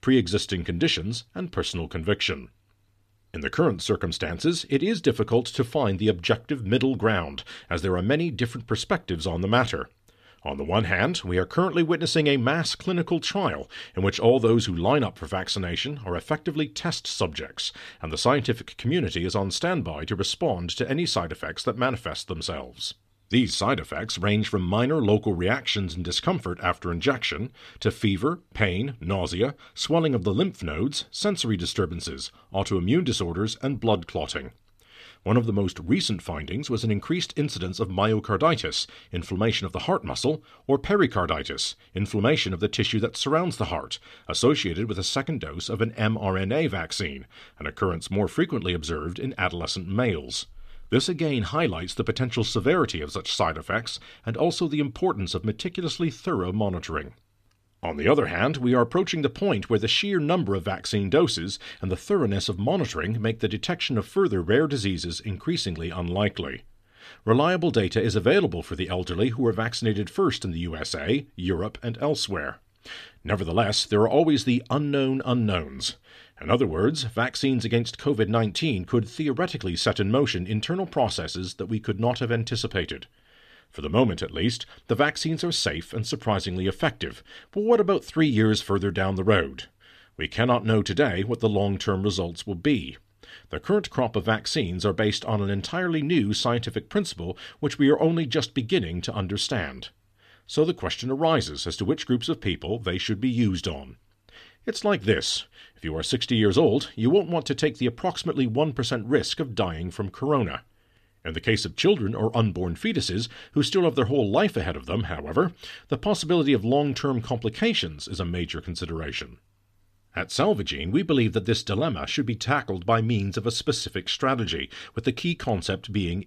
Pre existing conditions and personal conviction. In the current circumstances, it is difficult to find the objective middle ground as there are many different perspectives on the matter. On the one hand, we are currently witnessing a mass clinical trial in which all those who line up for vaccination are effectively test subjects, and the scientific community is on standby to respond to any side effects that manifest themselves. These side effects range from minor local reactions and discomfort after injection to fever, pain, nausea, swelling of the lymph nodes, sensory disturbances, autoimmune disorders, and blood clotting. One of the most recent findings was an increased incidence of myocarditis, inflammation of the heart muscle, or pericarditis, inflammation of the tissue that surrounds the heart, associated with a second dose of an mRNA vaccine, an occurrence more frequently observed in adolescent males. This again highlights the potential severity of such side effects and also the importance of meticulously thorough monitoring. On the other hand, we are approaching the point where the sheer number of vaccine doses and the thoroughness of monitoring make the detection of further rare diseases increasingly unlikely. Reliable data is available for the elderly who were vaccinated first in the USA, Europe and elsewhere. Nevertheless, there are always the unknown unknowns. In other words, vaccines against COVID 19 could theoretically set in motion internal processes that we could not have anticipated. For the moment, at least, the vaccines are safe and surprisingly effective. But what about three years further down the road? We cannot know today what the long term results will be. The current crop of vaccines are based on an entirely new scientific principle which we are only just beginning to understand. So, the question arises as to which groups of people they should be used on. It's like this if you are 60 years old, you won't want to take the approximately 1% risk of dying from corona. In the case of children or unborn fetuses who still have their whole life ahead of them, however, the possibility of long term complications is a major consideration. At Salvagene, we believe that this dilemma should be tackled by means of a specific strategy, with the key concept being